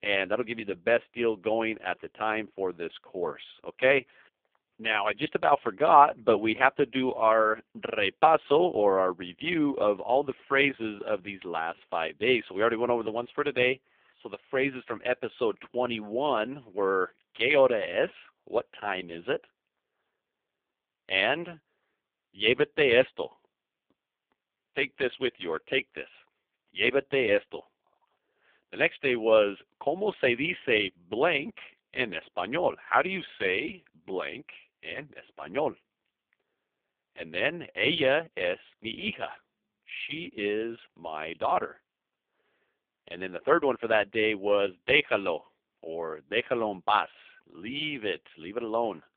and that'll give you the best deal going at the time for this course. Okay. Now I just about forgot, but we have to do our repaso or our review of all the phrases of these last five days. So we already went over the ones for today. So the phrases from episode twenty-one were "qué hora es? What time is it? and yebate esto take this with you or take this yebate esto the next day was como se dice blank in español how do you say blank in español and then ella es mi hija she is my daughter and then the third one for that day was déjalo or déjalo en paz leave it leave it alone